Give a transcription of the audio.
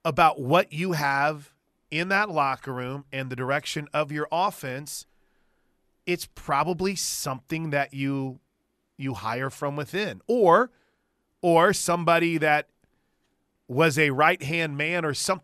about what you have in that locker room and the direction of your offense, it's probably something that you you hire from within or. Or somebody that was a right hand man or